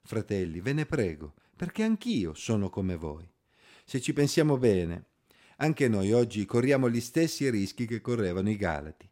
fratelli, ve ne prego perché anch'io sono come voi. Se ci pensiamo bene, anche noi oggi corriamo gli stessi rischi che correvano i Galati.